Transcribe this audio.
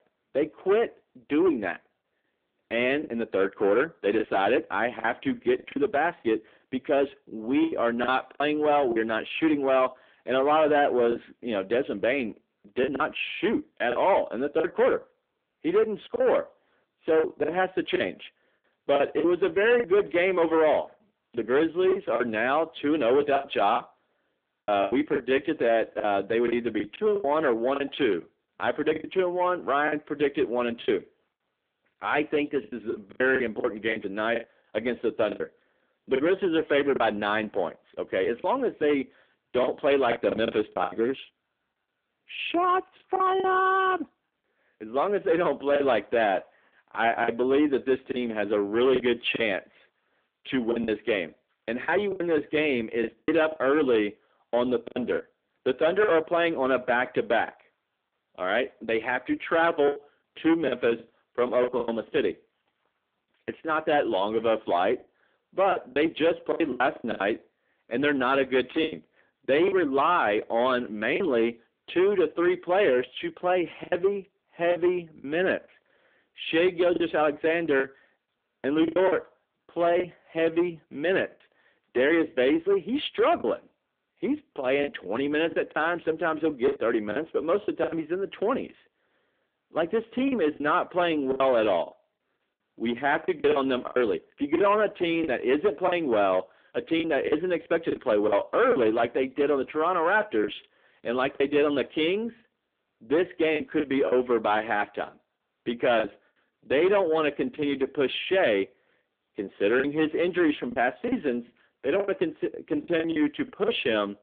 They quit. Doing that, and in the third quarter, they decided I have to get to the basket because we are not playing well, we are not shooting well, and a lot of that was you know Desmond Bain did not shoot at all in the third quarter, he didn't score, so that has to change. But it was a very good game overall. The Grizzlies are now two and zero without Ja. Uh, we predicted that uh, they would either be two and one or one and two i predicted two and one ryan predicted one and two i think this is a very important game tonight against the thunder the grizzlies are favored by nine points okay as long as they don't play like the memphis tigers shots fired as long as they don't play like that i, I believe that this team has a really good chance to win this game and how you win this game is get up early on the thunder the thunder are playing on a back-to-back all right, they have to travel to Memphis from Oklahoma City. It's not that long of a flight, but they just played last night, and they're not a good team. They rely on mainly two to three players to play heavy, heavy minutes. Shea Gilgis Alexander and Lou Dort play heavy minutes. Darius Baisley he's struggling. He's playing 20 minutes at times. Sometimes he'll get 30 minutes, but most of the time he's in the 20s. Like this team is not playing well at all. We have to get on them early. If you get on a team that isn't playing well, a team that isn't expected to play well early, like they did on the Toronto Raptors and like they did on the Kings, this game could be over by halftime because they don't want to continue to push Shea, considering his injuries from past seasons. They don't want to continue to push him